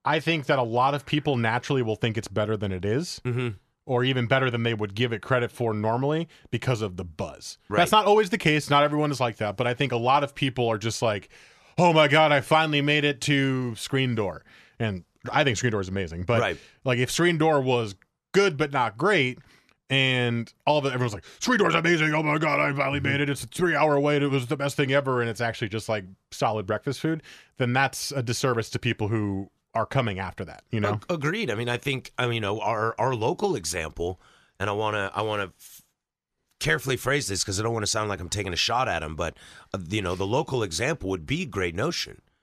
I think that a lot of people naturally will think it's better than it is, mm-hmm. or even better than they would give it credit for normally because of the buzz. Right. That's not always the case, not everyone is like that, but I think a lot of people are just like, "Oh my god, I finally made it to Screen Door." And I think Screen Door is amazing, but right. like if Screen Door was good but not great, and all of it everyone's like Three Doors Amazing. Oh my god! I finally mm-hmm. made it. It's a three-hour wait. And it was the best thing ever, and it's actually just like solid breakfast food. Then that's a disservice to people who are coming after that. You know, Ag- agreed. I mean, I think I mean, know our our local example, and I want to I want to f- carefully phrase this because I don't want to sound like I'm taking a shot at them, but uh, you know, the local example would be Great Notion.